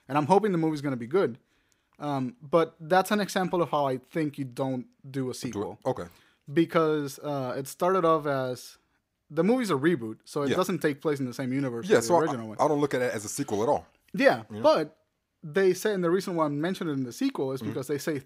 and I'm hoping the movie's going to be good. Um, but that's an example of how I think you don't do a sequel. Okay. Because uh, it started off as. The movie's a reboot, so it yeah. doesn't take place in the same universe yeah, as the so original I, one. Yeah, so I don't look at it as a sequel at all. Yeah, yeah. but they say, and the reason why I'm mentioning it in the sequel is mm-hmm. because they say